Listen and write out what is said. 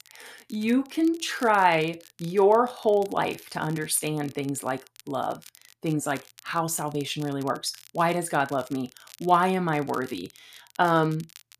you can try your whole life to understand things like love things like how salvation really works why does god love me why am i worthy um